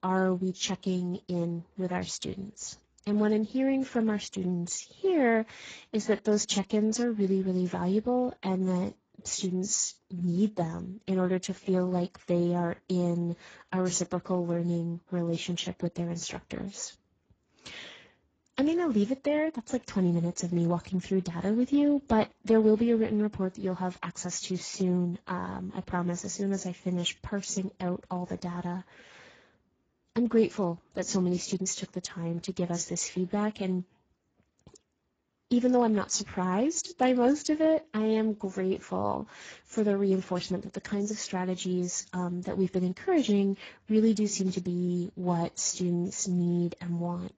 Are we checking in with our students? And what I'm hearing from our students here is that those check ins are really, really valuable, and that students need them in order to feel like they are in a reciprocal learning relationship with their instructors i mean i'll leave it there that's like 20 minutes of me walking through data with you but there will be a written report that you'll have access to soon um, i promise as soon as i finish parsing out all the data i'm grateful that so many students took the time to give us this feedback and even though I'm not surprised by most of it, I am grateful for the reinforcement that the kinds of strategies um, that we've been encouraging really do seem to be what students need and